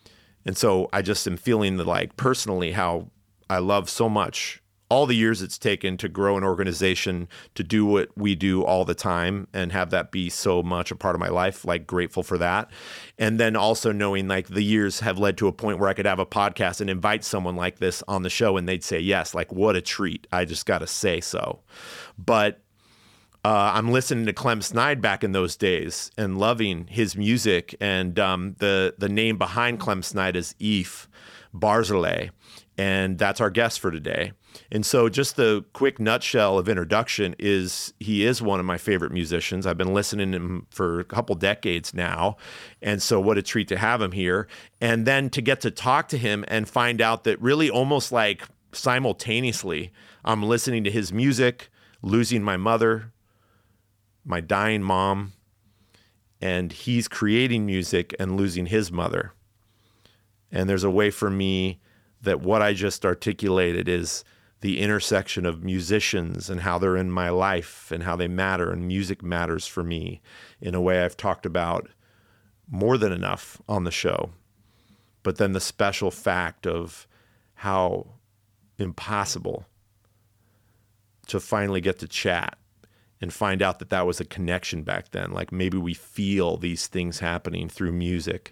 And so I just am feeling that like personally, how I love so much. All the years it's taken to grow an organization to do what we do all the time, and have that be so much a part of my life, like grateful for that, and then also knowing like the years have led to a point where I could have a podcast and invite someone like this on the show, and they'd say yes, like what a treat! I just got to say so. But uh, I'm listening to Clem Snide back in those days and loving his music, and um, the the name behind Clem Snide is Eve Barzelay, and that's our guest for today. And so, just the quick nutshell of introduction is he is one of my favorite musicians. I've been listening to him for a couple decades now. And so, what a treat to have him here. And then to get to talk to him and find out that really almost like simultaneously, I'm listening to his music, losing my mother, my dying mom, and he's creating music and losing his mother. And there's a way for me that what I just articulated is the intersection of musicians and how they're in my life and how they matter and music matters for me in a way I've talked about more than enough on the show but then the special fact of how impossible to finally get to chat and find out that that was a connection back then like maybe we feel these things happening through music